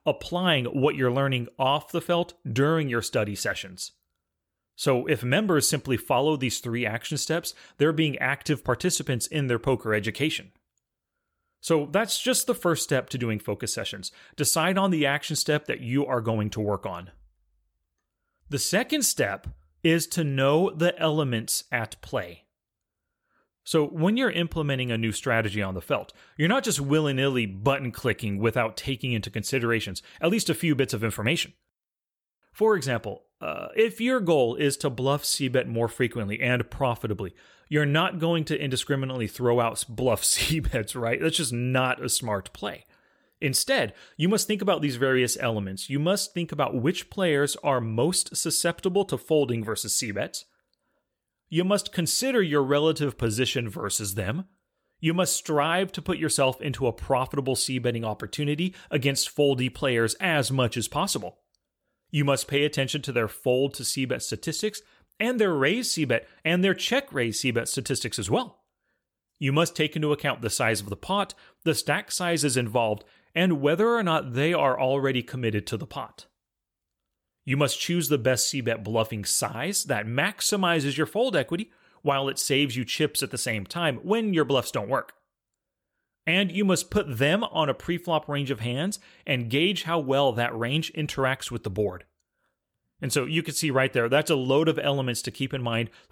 applying what you're learning off the felt during your study sessions. So if members simply follow these three action steps, they're being active participants in their poker education. So that's just the first step to doing focus sessions. Decide on the action step that you are going to work on. The second step is to know the elements at play so when you're implementing a new strategy on the felt you're not just willy-nilly button clicking without taking into considerations at least a few bits of information for example uh, if your goal is to bluff c-bet more frequently and profitably you're not going to indiscriminately throw out bluff seabeds right that's just not a smart play Instead, you must think about these various elements. You must think about which players are most susceptible to folding versus C bets. You must consider your relative position versus them. You must strive to put yourself into a profitable C betting opportunity against foldy players as much as possible. You must pay attention to their fold to C bet statistics and their raise C bet and their check raise C bet statistics as well. You must take into account the size of the pot, the stack sizes involved, and whether or not they are already committed to the pot. You must choose the best c bluffing size that maximizes your fold equity while it saves you chips at the same time when your bluffs don't work. And you must put them on a preflop range of hands and gauge how well that range interacts with the board. And so you can see right there, that's a load of elements to keep in mind